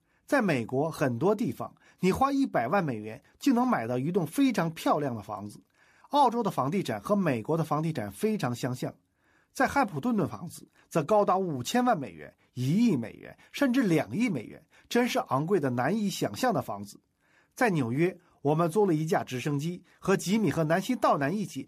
在美国很多地方，你花一百万美元就能买到一栋非常漂亮的房子。澳洲的房地产和美国的房地产非常相像，在汉普顿的房子则高达五千万美元、一亿美元甚至两亿美元，真是昂贵的难以想象的房子。在纽约，我们租了一架直升机，和吉米和南希道南一起